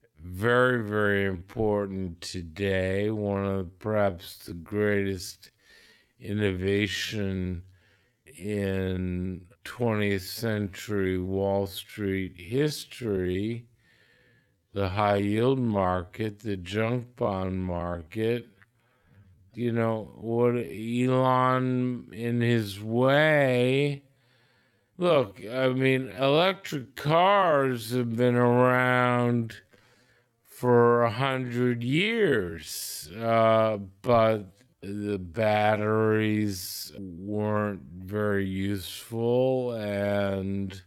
very very important today one of the, perhaps the greatest innovation in 20th century wall street history The high yield market, the junk bond market, you know, what Elon in his way, look, I mean, electric cars have been around for a hundred years, but the batteries weren't very useful. And,